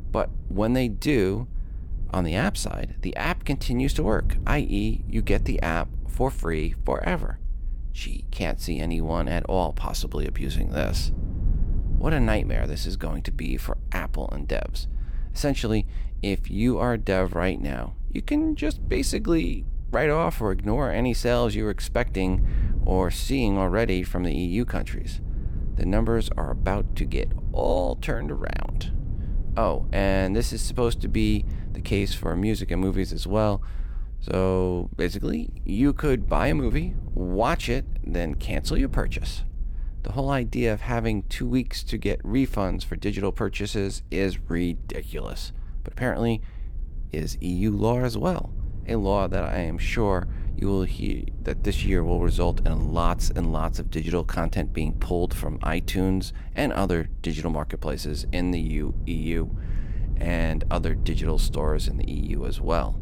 But when they do, on the app side, the app continues to work, i.e., you get the app for free forever. Gee, can't see anyone at all possibly abusing this. What a nightmare this is going to be for Apple and devs. Essentially, if you are a dev right now, you can just basically write off or ignore any sales you were expecting or seeing already from the EU countries. The numbers are about to get all turned around. Oh, and this is supposed to be the case for music and movies as well. So, basically, you could buy a movie, watch it, then cancel your purchase. The whole idea of having 2 weeks to get refunds for digital purchases is ridiculous, but apparently is EU law as well, a law that I am sure you will hear that this year will result in lots and lots of digital content being pulled from iTunes and other digital marketplaces in the EU and other digital stores in the EU as well.